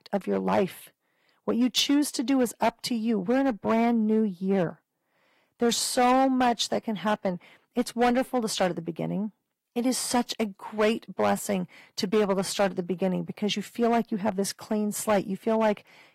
of your life. What you choose to do is up to you. We're in a brand new year. There's so much that can happen. It's wonderful to start at the beginning. It is such a great blessing to be able to start at the beginning because you feel like you have this clean slate. You feel like,